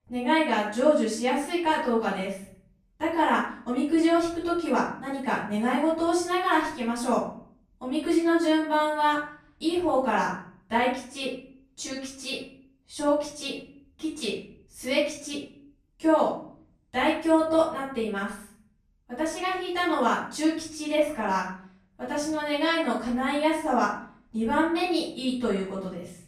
願いが成就しやすいかどうかです。だからおみくじを引くときは何か願い事をしながら引きましょう。おみくじの順番は、いい方から大吉、中吉、小吉、吉、末吉、京、大京となっています。私が引いたのは中吉ですから、私の願いの叶いやすさは2番目にいいということです